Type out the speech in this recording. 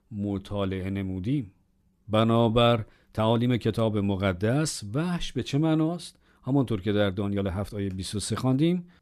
مطالعه نمودیم. بنابر تعالیم کتاب مقدس وحش به چه معناست؟ همانطور که در دانیال هفت آیه 23 خواندیم